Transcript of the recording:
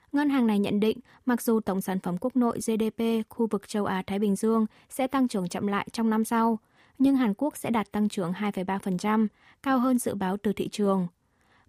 Ngân hàng này nhận định mặc dù tổng sản phẩm quốc nội GDP khu vực châu Á Thái Bình Dương sẽ tăng trưởng chậm lại trong năm sau, nhưng Hàn Quốc sẽ đạt tăng trưởng 2,3%, cao hơn dự báo từ thị trường.